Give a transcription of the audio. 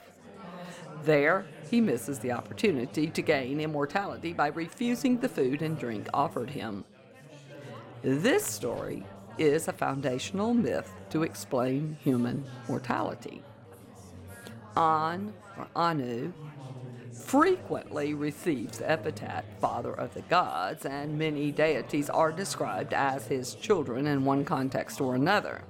there he misses the opportunity to gain immortality by refusing the food and drink offered him this story is a foundational myth to explain human mortality an or anu. Frequently receives the epithet "Father of the Gods," and many deities are described as his children in one context or another.